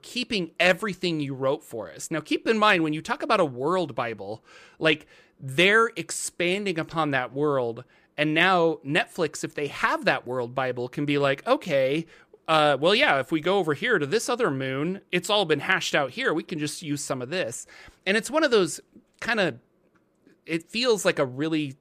keeping everything you wrote for us. Now, keep in mind, when you talk about a world Bible, like they're expanding upon that world. And now, Netflix, if they have that world Bible, can be like, Okay, uh, well, yeah, if we go over here to this other moon, it's all been hashed out here. We can just use some of this. And it's one of those kind of it feels like a really